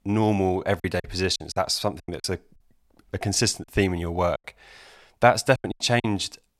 normal everyday positions, that's something that's a, a consistent theme in your work. That's definitely changed